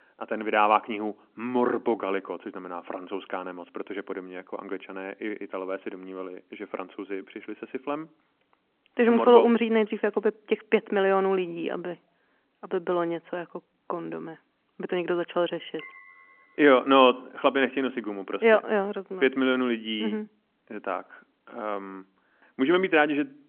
A ten vydává knihu Morbo Galico, což znamená francouzská nemoc, protože podobně jako angličané i italové si domnívali, že francouzi přišli se syflem. Takže muselo umřít nejdřív jakoby, těch pět milionů lidí, aby, aby bylo něco jako kondomy. Aby to někdo začal řešit. Jo, no, chlapi nechtějí nosit gumu, prostě. Jo, jo, rozumím. Pět milionů lidí, mm-hmm. že tak. Um, můžeme být rádi, že